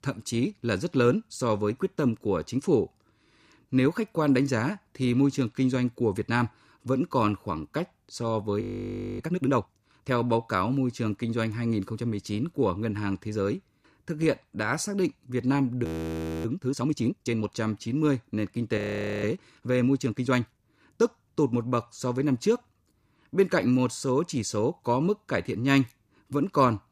thậm chí là rất lớn so với quyết tâm của chính phủ. Nếu khách quan đánh giá thì môi trường kinh doanh của Việt Nam vẫn còn khoảng cách so với các nước đứng đầu. Theo báo cáo môi trường kinh doanh 2019 của Ngân hàng Thế giới, thực hiện đã xác định Việt Nam đứng thứ 69 trên 190 nền kinh tế về môi trường kinh doanh, tức tụt một bậc so với năm trước. Bên cạnh một số chỉ số có mức cải thiện nhanh, vẫn còn